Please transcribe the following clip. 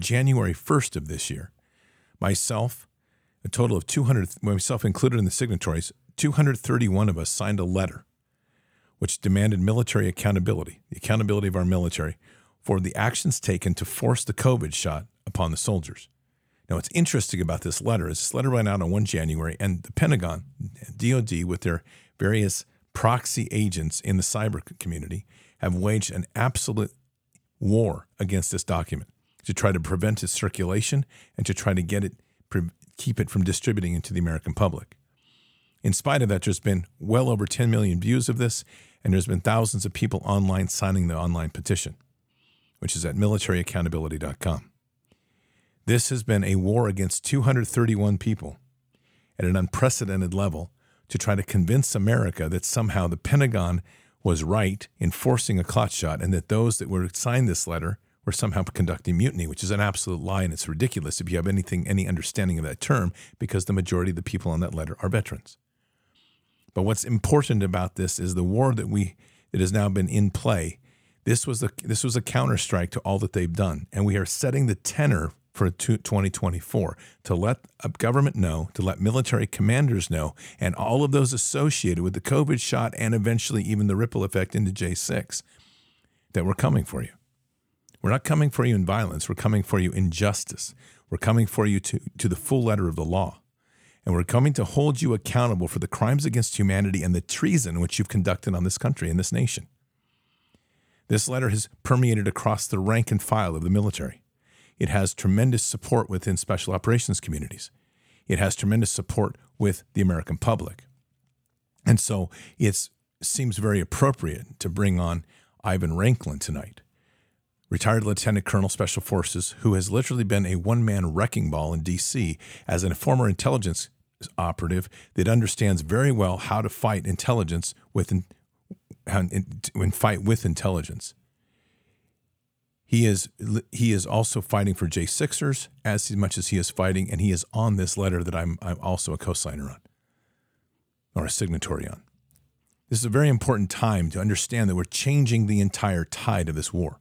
January 1st of this year myself a total of 200 myself included in the signatories Two hundred thirty-one of us signed a letter, which demanded military accountability—the accountability of our military—for the actions taken to force the COVID shot upon the soldiers. Now, what's interesting about this letter is this letter went out on one January, and the Pentagon, DOD, with their various proxy agents in the cyber community, have waged an absolute war against this document to try to prevent its circulation and to try to get it, keep it from distributing into the American public. In spite of that, there's been well over 10 million views of this, and there's been thousands of people online signing the online petition, which is at militaryaccountability.com. This has been a war against 231 people, at an unprecedented level, to try to convince America that somehow the Pentagon was right in forcing a clot shot, and that those that were signed this letter were somehow conducting mutiny, which is an absolute lie and it's ridiculous if you have anything any understanding of that term, because the majority of the people on that letter are veterans. But what's important about this is the war that we—it has now been in play. This was a this was a counterstrike to all that they've done, and we are setting the tenor for 2024 to let a government know, to let military commanders know, and all of those associated with the COVID shot, and eventually even the ripple effect into J6, that we're coming for you. We're not coming for you in violence. We're coming for you in justice. We're coming for you to, to the full letter of the law. And we're coming to hold you accountable for the crimes against humanity and the treason which you've conducted on this country and this nation. This letter has permeated across the rank and file of the military. It has tremendous support within special operations communities, it has tremendous support with the American public. And so it seems very appropriate to bring on Ivan Ranklin tonight, retired lieutenant colonel, special forces, who has literally been a one man wrecking ball in DC as in a former intelligence is Operative that understands very well how to fight intelligence with and fight with intelligence. He is he is also fighting for J 6ers as much as he is fighting, and he is on this letter that I'm, I'm also a co signer on or a signatory on. This is a very important time to understand that we're changing the entire tide of this war.